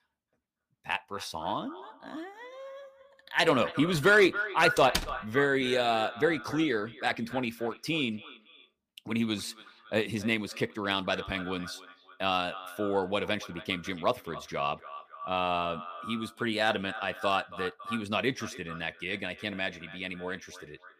Pat Brisson, uh, I don't know. He was very, I thought, very, uh, very clear back in 2014 when he was, uh, his name was kicked around by the Penguins uh, for what eventually became Jim Rutherford's job. Uh, he was pretty adamant. I thought that he was not interested in that gig, and I can't imagine he'd be any more interested